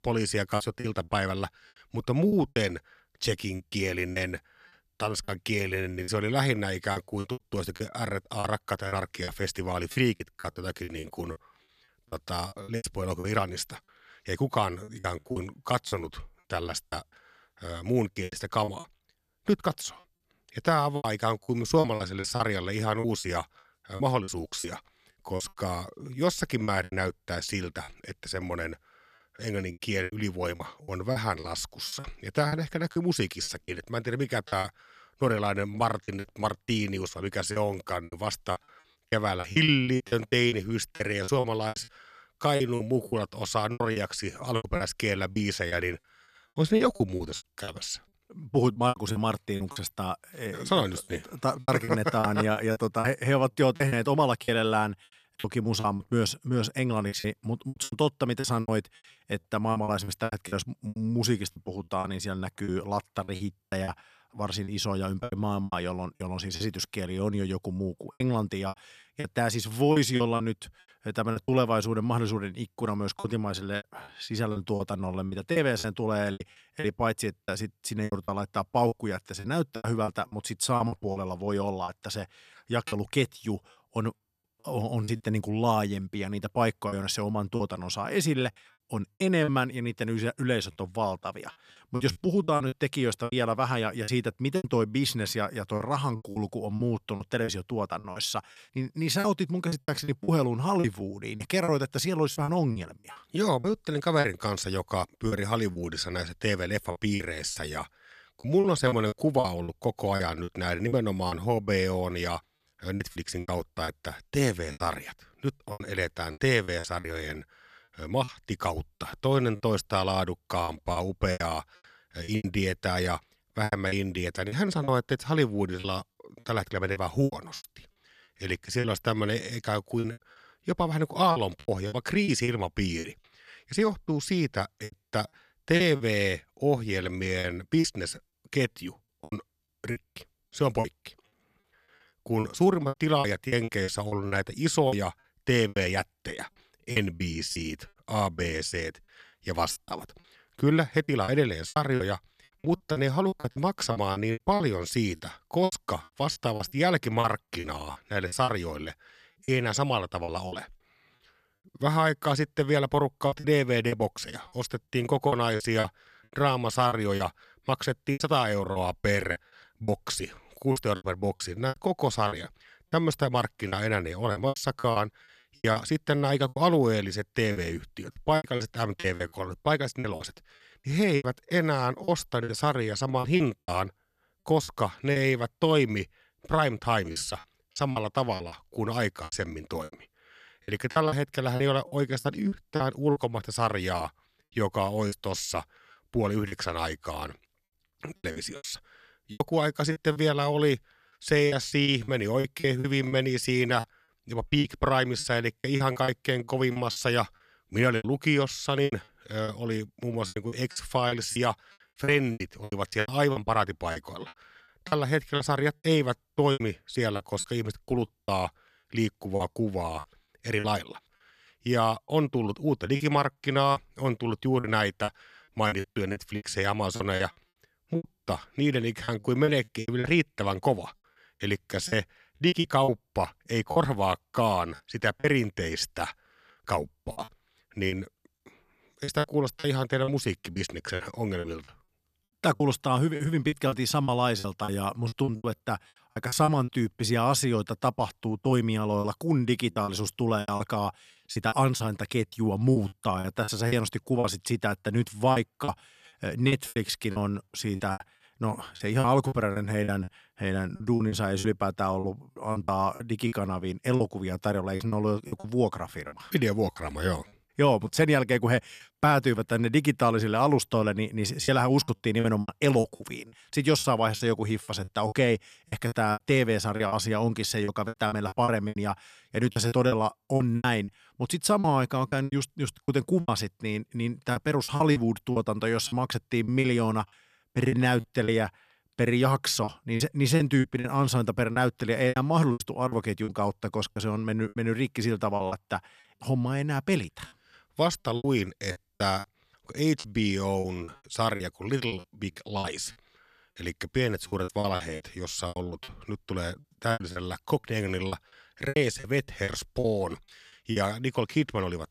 katsot iltapäivällä, mutta muuten tsekinkielinen, tanskankielinen, niin se oli lähinnä ikään kuin tuttu, sitten ra R-A-rakkautenarkki niin tota, Lesboja- ja festivaali, jotakin Iranista. ei kukaan ikään kuin katsonut tällaista ä, muunkielistä kamaa. Nyt katsoo. Ja tämä avaa ikään kuin suomalaiselle sarjalle ihan uusia ä, mahdollisuuksia koska jossakin määrin näyttää siltä, että semmoinen englannin kielen ylivoima on vähän laskussa. Ja tämähän ehkä näkyy musiikissakin. Et mä en tiedä, mikä tämä norjalainen Martinet Martinius, vai mikä se onkaan, niin vasta keväällä hillitön teinihysteri ja suomalais Kainuun mukulat osaa norjaksi alkuperäiskielellä biisejä, niin olisi ne joku muutos käymässä? Puhut Markus ja Marttiinuksesta. Niin. Tarkennetaan. ja, ja tota, he, he ovat jo tehneet omalla kielellään, toki musaa, mutta myös, myös englanniksi. Mutta mut se on totta, mitä sanoit, että maailmanlaajuisesti tällä hetkellä, jos musiikista puhutaan, niin siellä näkyy lattari hittä, ja varsin isoja ympäri maailmaa, jolloin, jolloin siis esityskieli on jo joku muu kuin englanti. Ja, ja tämä siis voisi olla nyt tämmöinen tulevaisuuden mahdollisuuden ikkuna myös kotimaiselle sisällöntuotannolle, mitä TVCen tulee. Eli, eli paitsi, että sit sinne joudutaan laittaa paukkuja, että se näyttää hyvältä, mutta sitten puolella voi olla, että se jakeluketju on, on sitten niin kuin laajempia niitä paikkoja, joissa se oman tuotannon saa esille, on enemmän ja niiden yleisöt on valtavia. Mutta jos puhutaan nyt tekijöistä vielä vähän ja, ja siitä, että miten toi bisnes ja, tuo toi rahan on muuttunut televisiotuotannoissa, niin, niin sä otit mun käsittääkseni puheluun Hollywoodiin ja kerroit, että siellä olisi vähän ongelmia. Joo, mä juttelin kaverin kanssa, joka pyöri Hollywoodissa näissä TV-leffapiireissä ja kun mulla on semmoinen kuva ollut koko ajan nyt näiden nimenomaan HBOn ja Netflixin kautta, että TV-sarjat. Nyt on eletään TV-sarjojen mahtikautta, Toinen toista laadukkaampaa, upeaa indietä ja vähemmän indietä, niin hän sanoi, että, että Hollywoodilla tällä hetkellä menee vähän huonosti. Eli siellä olisi tämmöinen eikä kuin jopa vähän niin kuin aallon pohja, kriisi-ilmapiiri. Ja se johtuu siitä, että TV-ohjelmien bisnesketju on rikki. Se on poikki. Kun suurimmat tilaajat Jenkeissä on ollut näitä isoja TV-jättejä, NBCt, ABC ja vastaavat. Kyllä, he tilaa edelleen sarjoja, mutta ne halukkaita maksamaan niin paljon siitä, koska vastaavasti jälkimarkkinaa näille sarjoille ei enää samalla tavalla ole. Vähän aikaa sitten vielä porukka otti DVD-bokseja. Ostettiin kokonaisia draamasarjoja, maksettiin 100 euroa per boksi, 6 euroa per boksi, näitä koko sarja. Tämmöistä markkinaa enää ei ole massakaan. Ja sitten nämä ikään kuin alueelliset TV-yhtiöt, paikalliset mtv 3 paikalliset neloset, niin he eivät enää osta niitä sarjoja samaan hintaan, koska ne eivät toimi prime timeissa samalla tavalla kuin aikaisemmin toimi. Eli tällä hetkellä ei ole oikeastaan yhtään ulkomaista sarjaa, joka olisi tuossa puoli yhdeksän aikaan televisiossa. Joku aika sitten vielä oli CSI, meni oikein hyvin, meni siinä, jopa peak primessa, eli ihan kaikkein kovimmassa. Ja minä olin lukiossa, niin oli muun mm. muassa X-Files ja Friendit olivat siellä aivan paratipaikoilla. Tällä hetkellä sarjat eivät toimi siellä, koska ihmiset kuluttaa liikkuvaa kuvaa eri lailla. Ja on tullut uutta digimarkkinaa, on tullut juuri näitä mainittuja Netflixejä ja Amazoneja, mutta niiden ikään kuin menekki ei ole vielä riittävän kova. Eli se Digikauppa ei korvaakaan sitä perinteistä kauppaa, niin ei sitä kuulosta ihan teidän musiikkibisneksen ongelmilta. Tämä kuulostaa hyvin pitkälti samanlaiselta ja musta tuntuu, että aika samantyyppisiä asioita tapahtuu toimialoilla, kun digitaalisuus tulee ja alkaa sitä ansaintaketjua muuttaa. Ja tässä sä hienosti kuvasit sitä, että nyt vaikka Netflixkin on siitä... No se ihan alkuperäinen heidän, heidän duuninsa ei siis ylipäätään ollut antaa digikanaviin elokuvia tarjolla. Eikö ne ollut joku vuokrafirma? Videovuokraama, joo. Joo, mutta sen jälkeen kun he päätyivät tänne digitaalisille alustoille, niin, niin siellähän uskottiin nimenomaan elokuviin. Sitten jossain vaiheessa joku hiffas, että okei, ehkä tämä TV-sarja-asia onkin se, joka vetää meillä paremmin ja, ja nythän se todella on näin. Mutta sitten samaan aikaan on käynyt, just, just kuten kuvasit, niin, niin tämä perus Hollywood-tuotanto, jossa maksettiin miljoona per näyttelijä, per jakso, niin, sen, niin, sen tyyppinen ansainta per näyttelijä ei enää mahdollistu arvoketjun kautta, koska se on mennyt, mennyt, rikki sillä tavalla, että homma ei enää pelitä. Vasta luin, että HBOn sarja Little Big Lies, eli pienet suuret valheet, jossa on ollut, nyt tulee täydellisellä Cockneynilla, Reese Wetherspoon ja Nicole Kidman